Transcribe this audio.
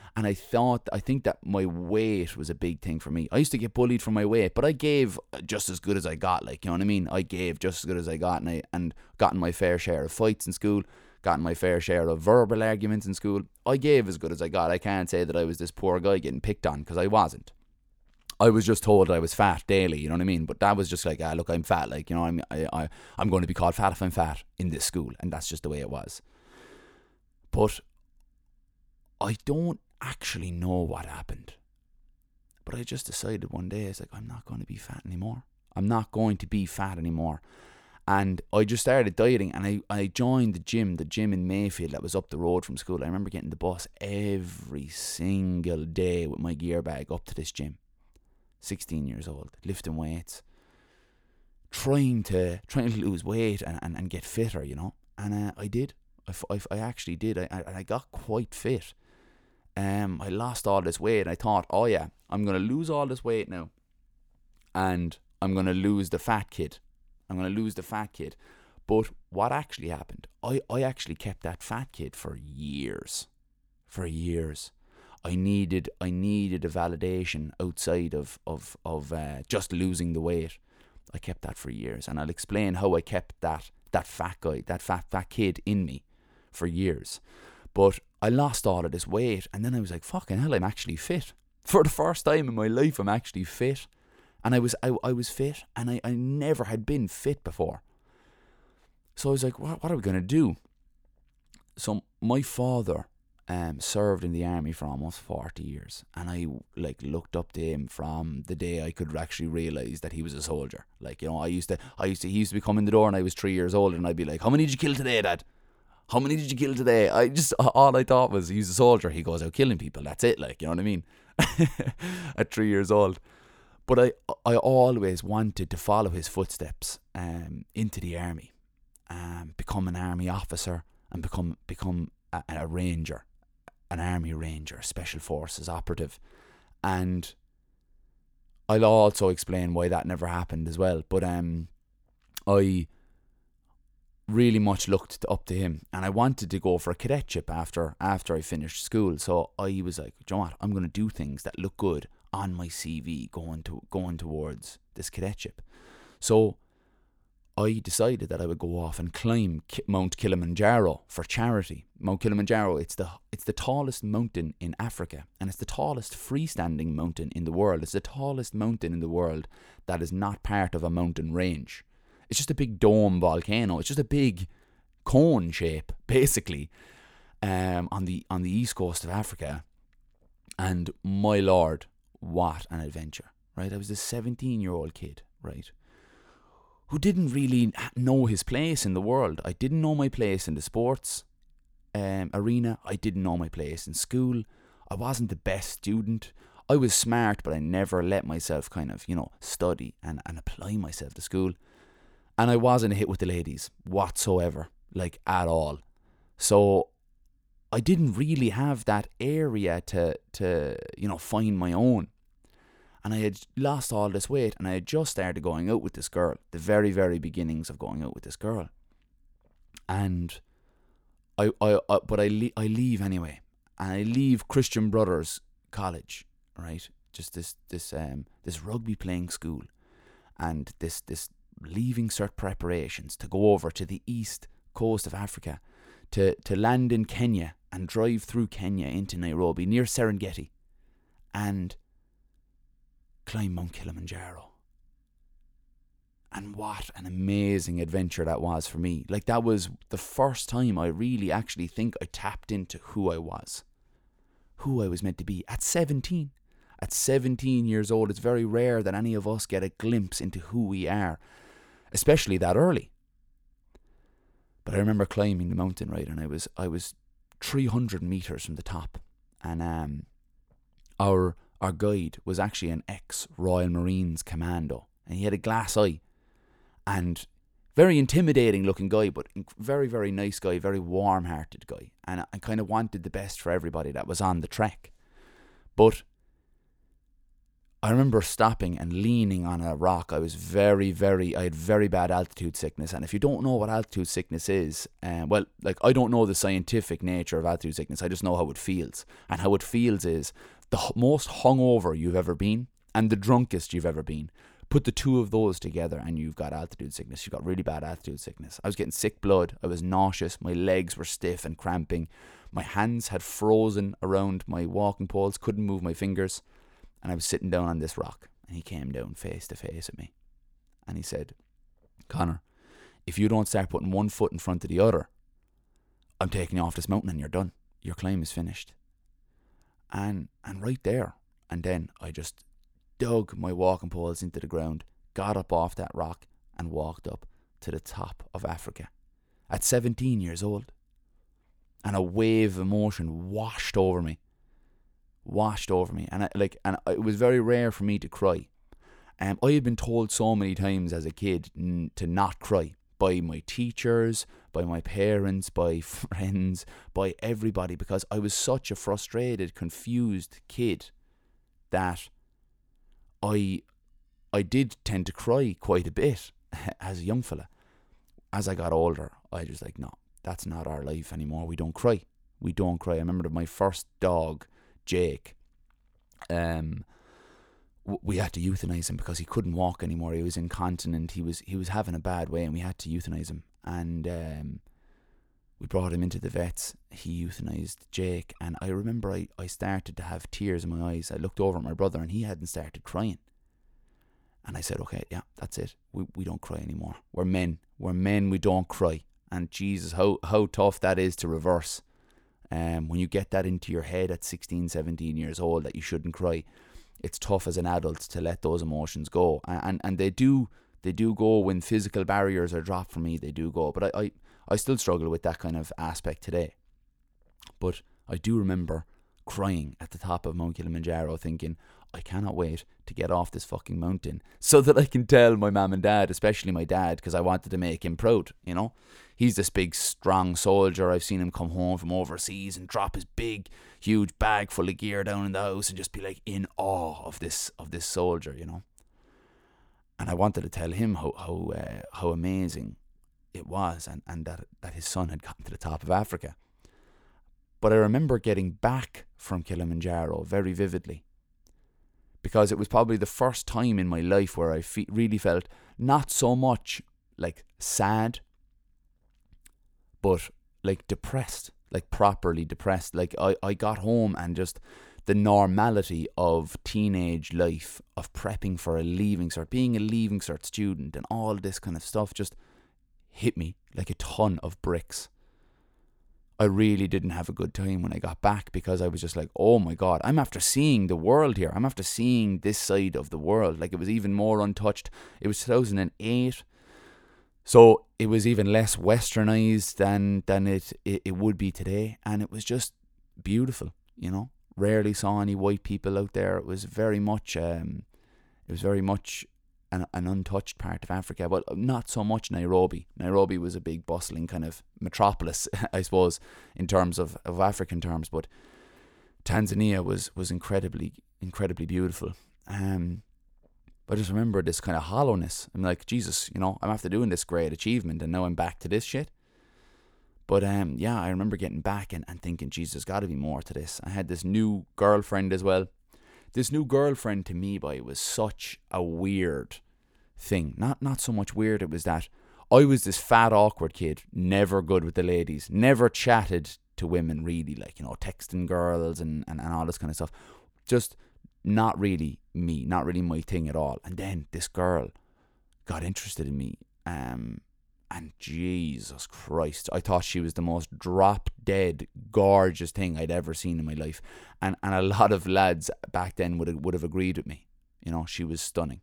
and I thought, I think that my weight was a big thing for me. I used to get bullied for my weight, but I gave just as good as I got, like, you know what I mean? I gave just as good as I got, and I and gotten my fair share of fights in school. Gotten my fair share of verbal arguments in school. I gave as good as I got. I can't say that I was this poor guy getting picked on because I wasn't. I was just told I was fat daily, you know what I mean? But that was just like, ah, look, I'm fat. Like, you know, I'm, I, I, I'm going to be called fat if I'm fat in this school. And that's just the way it was. But I don't actually know what happened. But I just decided one day, I was like, I'm not going to be fat anymore. I'm not going to be fat anymore and i just started dieting and I, I joined the gym the gym in mayfield that was up the road from school i remember getting the bus every single day with my gear bag up to this gym 16 years old lifting weights trying to trying to lose weight and, and, and get fitter you know and uh, i did I, I, I actually did i and I, I got quite fit um i lost all this weight and i thought oh yeah i'm going to lose all this weight now and i'm going to lose the fat kid I'm gonna lose the fat kid. But what actually happened? I, I actually kept that fat kid for years. For years. I needed I needed a validation outside of of, of uh, just losing the weight. I kept that for years. And I'll explain how I kept that that fat guy, that fat fat kid in me for years. But I lost all of this weight and then I was like fucking hell, I'm actually fit. For the first time in my life, I'm actually fit and i was i i was fit and I, I never had been fit before so i was like what what are we going to do so my father um served in the army for almost 40 years and i like looked up to him from the day i could actually realize that he was a soldier like you know i used to i used to he used to be coming the door and i was 3 years old and i'd be like how many did you kill today dad how many did you kill today i just all i thought was he's a soldier he goes out killing people that's it like you know what i mean at 3 years old but I, I always wanted to follow his footsteps um, into the army, um, become an army officer and become become a, a ranger, an army ranger, special forces operative, and I'll also explain why that never happened as well. But um, I really much looked up to him and I wanted to go for a cadetship after after I finished school. So I was like, do you know what, I'm going to do things that look good. On my CV, going to going towards this cadetship, so I decided that I would go off and climb Mount Kilimanjaro for charity. Mount Kilimanjaro—it's the—it's the tallest mountain in Africa, and it's the tallest freestanding mountain in the world. It's the tallest mountain in the world that is not part of a mountain range. It's just a big dome volcano. It's just a big cone shape, basically, um, on the on the east coast of Africa, and my lord. What an adventure, right? I was a 17 year old kid, right, who didn't really know his place in the world. I didn't know my place in the sports um, arena. I didn't know my place in school. I wasn't the best student. I was smart, but I never let myself kind of, you know, study and, and apply myself to school. And I wasn't a hit with the ladies whatsoever, like at all. So I didn't really have that area to, to you know, find my own. And I had lost all this weight, and I had just started going out with this girl—the very, very beginnings of going out with this girl. And I, I, I but I, le- I, leave anyway, and I leave Christian Brothers College, right? Just this, this, um, this rugby playing school, and this, this leaving cert preparations to go over to the east coast of Africa, to to land in Kenya and drive through Kenya into Nairobi near Serengeti, and. Climb Mount Kilimanjaro. And what an amazing adventure that was for me! Like that was the first time I really, actually think I tapped into who I was, who I was meant to be. At seventeen, at seventeen years old, it's very rare that any of us get a glimpse into who we are, especially that early. But I remember climbing the mountain, right? And I was, I was, three hundred meters from the top, and um, our our guide was actually an ex Royal Marines commando and he had a glass eye and very intimidating looking guy, but very, very nice guy, very warm hearted guy. And I kind of wanted the best for everybody that was on the trek. But I remember stopping and leaning on a rock. I was very, very, I had very bad altitude sickness. And if you don't know what altitude sickness is, uh, well, like I don't know the scientific nature of altitude sickness, I just know how it feels. And how it feels is, the most hungover you've ever been, and the drunkest you've ever been, put the two of those together, and you've got altitude sickness. You've got really bad altitude sickness. I was getting sick, blood. I was nauseous. My legs were stiff and cramping. My hands had frozen around my walking poles. Couldn't move my fingers. And I was sitting down on this rock, and he came down face to face at me, and he said, "Connor, if you don't start putting one foot in front of the other, I'm taking you off this mountain, and you're done. Your claim is finished." and And right there, and then I just dug my walking poles into the ground, got up off that rock, and walked up to the top of Africa at seventeen years old, and a wave of emotion washed over me, washed over me and I, like and it was very rare for me to cry and um, I had been told so many times as a kid to not cry by my teachers by my parents by friends by everybody because i was such a frustrated confused kid that i i did tend to cry quite a bit as a young fella as i got older i was like no that's not our life anymore we don't cry we don't cry i remember my first dog jake um we had to euthanize him because he couldn't walk anymore he was incontinent he was he was having a bad way and we had to euthanize him and um, we brought him into the vets, he euthanized Jake and I remember I, I started to have tears in my eyes. I looked over at my brother and he hadn't started crying. And I said, Okay, yeah, that's it. We we don't cry anymore. We're men. We're men, we don't cry. And Jesus how, how tough that is to reverse. Um when you get that into your head at 16, 17 years old that you shouldn't cry, it's tough as an adult to let those emotions go. And and, and they do they do go when physical barriers are dropped for me they do go but I, I, I still struggle with that kind of aspect today but i do remember crying at the top of mount Kilimanjaro thinking i cannot wait to get off this fucking mountain so that i can tell my mom and dad especially my dad cause i wanted to make him proud you know he's this big strong soldier i've seen him come home from overseas and drop his big huge bag full of gear down in the house and just be like in awe of this of this soldier you know and i wanted to tell him how how uh, how amazing it was and, and that that his son had gotten to the top of africa but i remember getting back from kilimanjaro very vividly because it was probably the first time in my life where i fe- really felt not so much like sad but like depressed like properly depressed like i, I got home and just the normality of teenage life, of prepping for a leaving cert, being a leaving cert student, and all this kind of stuff, just hit me like a ton of bricks. I really didn't have a good time when I got back because I was just like, "Oh my God, I'm after seeing the world here. I'm after seeing this side of the world." Like it was even more untouched. It was 2008, so it was even less westernised than than it, it it would be today, and it was just beautiful, you know. Rarely saw any white people out there. It was very much, um, it was very much an an untouched part of Africa. But not so much Nairobi. Nairobi was a big bustling kind of metropolis, I suppose, in terms of, of African terms. But Tanzania was was incredibly incredibly beautiful. Um, but I just remember this kind of hollowness. I'm like Jesus, you know. I'm after doing this great achievement, and now I'm back to this shit. But um yeah, I remember getting back and, and thinking, Jesus, there's gotta be more to this. I had this new girlfriend as well. This new girlfriend to me boy was such a weird thing. Not not so much weird it was that I was this fat, awkward kid, never good with the ladies, never chatted to women really, like you know, texting girls and, and, and all this kind of stuff. Just not really me, not really my thing at all. And then this girl got interested in me. Um and Jesus Christ, I thought she was the most drop dead gorgeous thing I'd ever seen in my life, and and a lot of lads back then would have, would have agreed with me, you know, she was